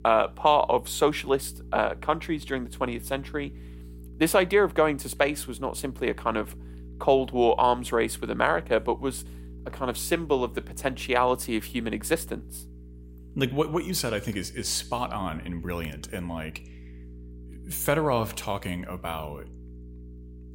uh, part of socialist uh, countries during the 20th century, this idea of going to space was not simply a kind of Cold War arms race with America, but was a kind of symbol of the potentiality of human existence. Like what what you said, I think is is spot on and brilliant. And like Fedorov talking about